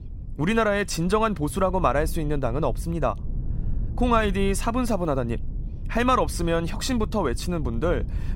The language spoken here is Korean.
우리나라의 진정한 보수라고 말할 수 있는 당은 없습니다. 콩아이디 사분사분하다님, 할말 없으면 혁신부터 외치는 분들,